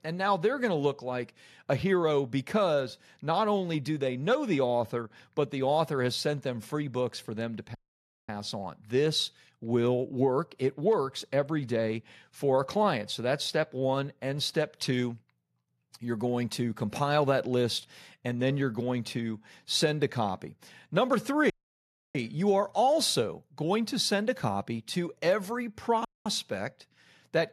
and now they're going to look like a hero because not only do they know the author but the author has sent them free books for them to pass on this will work it works every day for a client so that's step 1 and step 2 you're going to compile that list and then you're going to send a copy number 3 you are also going to send a copy to every prospect that